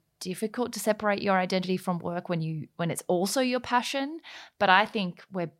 difficult to separate your identity from work when, you, when it's also your passion. But I think we're